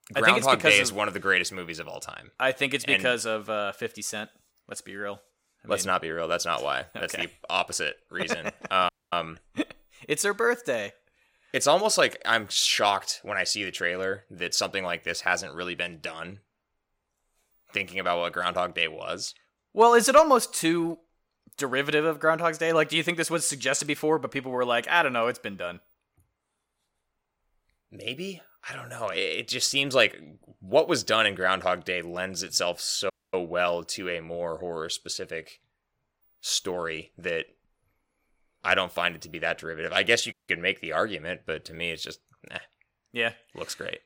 I think it's Day is of, one of the greatest movies of all time. I think it's because and, of uh, Fifty Cent. Let's be real. I mean, Let's not be real. That's not why. That's okay. the opposite reason. Um, it's her birthday. It's almost like I'm shocked when I see the trailer that something like this hasn't really been done. Thinking about what Groundhog Day was. Well, is it almost too derivative of Groundhog Day? Like, do you think this was suggested before, but people were like, "I don't know, it's been done." Maybe. I don't know. It just seems like what was done in Groundhog Day lends itself so well to a more horror specific story that I don't find it to be that derivative. I guess you could make the argument, but to me, it's just nah. yeah. Looks great.